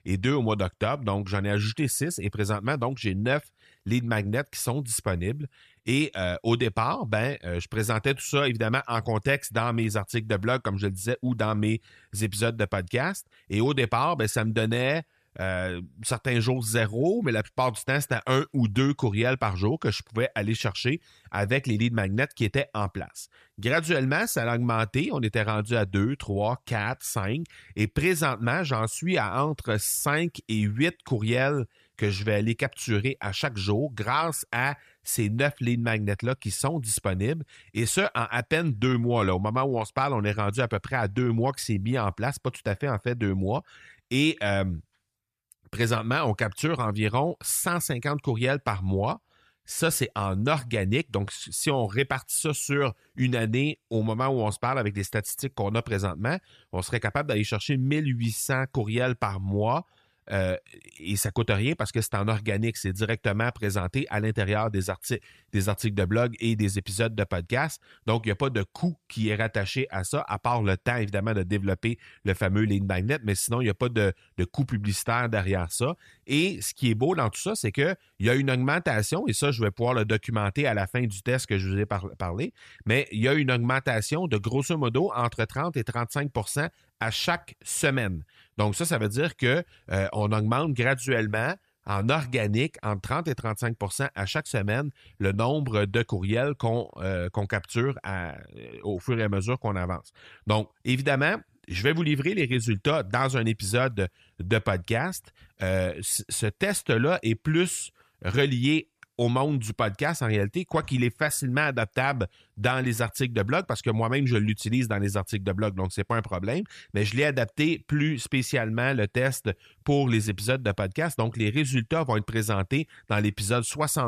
et deux au mois d'octobre, donc j'en ai ajouté six et présentement donc j'ai neuf de magnets qui sont disponibles et euh, au départ, ben euh, je présentais tout ça évidemment en contexte dans mes articles de blog comme je le disais ou dans mes épisodes de podcast et au départ, ben ça me donnait euh, certains jours zéro, mais la plupart du temps, c'était un ou deux courriels par jour que je pouvais aller chercher avec les lits de magnètes qui étaient en place. Graduellement, ça a augmenté. On était rendu à deux, trois, quatre, cinq, et présentement, j'en suis à entre cinq et huit courriels que je vais aller capturer à chaque jour grâce à ces neuf lits de magnètes-là qui sont disponibles. Et ça, en à peine deux mois. Là. Au moment où on se parle, on est rendu à peu près à deux mois que c'est mis en place, pas tout à fait en fait deux mois. Et... Euh, Présentement, on capture environ 150 courriels par mois. Ça, c'est en organique. Donc, si on répartit ça sur une année au moment où on se parle avec les statistiques qu'on a présentement, on serait capable d'aller chercher 1800 courriels par mois. Euh, et ça coûte rien parce que c'est en organique, c'est directement présenté à l'intérieur des, arti- des articles de blog et des épisodes de podcast. Donc, il n'y a pas de coût qui est rattaché à ça, à part le temps évidemment de développer le fameux lead magnet, mais sinon, il n'y a pas de, de coût publicitaire derrière ça. Et ce qui est beau dans tout ça, c'est qu'il y a une augmentation, et ça, je vais pouvoir le documenter à la fin du test que je vous ai par- parlé, mais il y a une augmentation de grosso modo entre 30 et 35 à chaque semaine. Donc, ça, ça veut dire qu'on euh, augmente graduellement en organique entre 30 et 35 à chaque semaine le nombre de courriels qu'on, euh, qu'on capture à, au fur et à mesure qu'on avance. Donc, évidemment, je vais vous livrer les résultats dans un épisode de podcast. Euh, c- ce test-là est plus relié au monde du podcast en réalité, quoiqu'il est facilement adaptable dans les articles de blog, parce que moi-même, je l'utilise dans les articles de blog, donc ce n'est pas un problème, mais je l'ai adapté plus spécialement, le test pour les épisodes de podcast. Donc, les résultats vont être présentés dans l'épisode